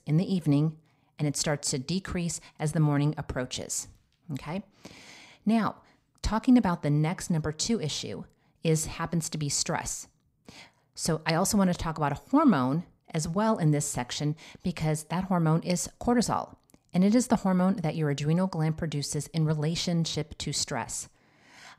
in the evening and it starts to decrease as the morning approaches. Okay? Now, Talking about the next number two issue is happens to be stress. So, I also want to talk about a hormone as well in this section because that hormone is cortisol and it is the hormone that your adrenal gland produces in relationship to stress.